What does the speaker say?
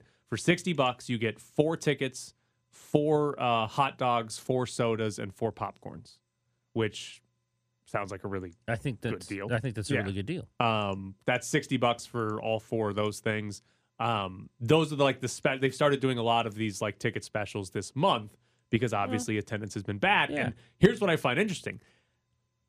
for 60 bucks you get four tickets four uh, hot dogs four sodas and four popcorns which sounds like a really I think good deal i think that's a yeah. really good deal um, that's 60 bucks for all four of those things um, those are the, like the spec, They've started doing a lot of these like ticket specials this month because obviously yeah. attendance has been bad. Yeah. And here's what I find interesting